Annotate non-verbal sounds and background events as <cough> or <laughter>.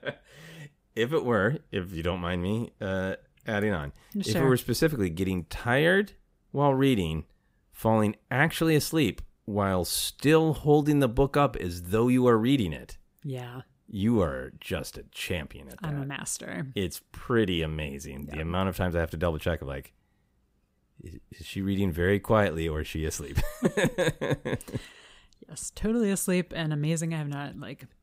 if it were, if you don't mind me uh adding on, sure. if it were specifically getting tired while reading, falling actually asleep while still holding the book up as though you are reading it. Yeah, you are just a champion at that. I'm a master. It's pretty amazing yeah. the amount of times I have to double check of like, is she reading very quietly or is she asleep? <laughs> Yes, totally asleep and amazing. I have not like